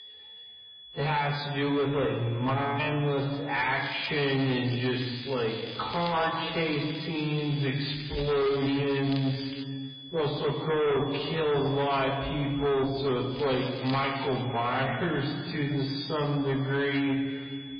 that has to do with like mindless action and just like car chase scenes, explosions. Russell Crowe kills a lot of people, so it's like Michael Myers to some degree.